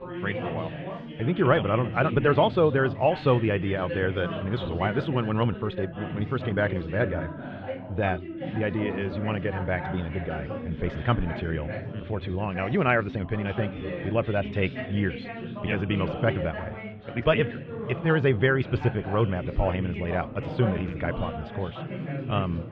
range for a while. I think you're Even right, him, but I don't I don't but there's also there is also the idea out there that I mean this was a while this was when when Roman first day when he first came back and he was a bad guy. That the idea is you want to get him back to being a good guy and face of the company material mm-hmm. before too long. Now, you and I are of the same opinion. I think we'd love for that to take years because yep. it'd be most effective that way. At least a year. If, if there is a very specific roadmap that Paul Heyman has laid out, let's assume that he's mm-hmm. the guy plotting this course. Um,